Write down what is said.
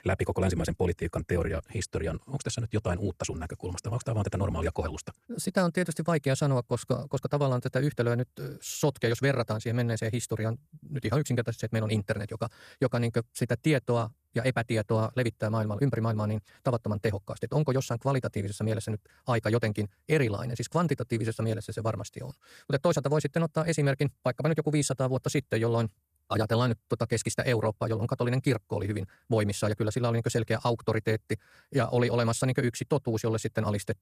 läpi koko länsimaisen politiikan teoria historian. Onko tässä nyt jotain uutta sun näkökulmasta vai onko tämä vaan tätä normaalia? Sitä on tietysti vaikea sanoa, koska, koska tavallaan tätä yhtälöä nyt sotkee, jos verrataan siihen menneeseen historian nyt ihan yksinkertaisesti se, että meillä on internet, joka, joka niin sitä tietoa ja epätietoa levittää maailmaa, ympäri maailmaa niin tavattoman tehokkaasti. Että onko jossain kvalitatiivisessa mielessä nyt aika jotenkin... Erilainen, siis kvantitatiivisessa mielessä se varmasti on. Mutta toisaalta voi sitten ottaa esimerkin, vaikkapa nyt joku 500 vuotta sitten, jolloin ajatellaan nyt tota keskistä Eurooppaa, jolloin katolinen kirkko oli hyvin voimissaan ja kyllä sillä oli niin selkeä auktoriteetti ja oli olemassa niin yksi totuus, jolle sitten